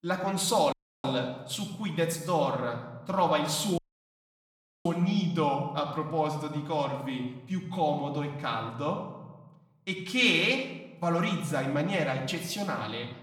la console su cui Death Door trova il suo nido a proposito di corvi più comodo e caldo e che valorizza in maniera eccezionale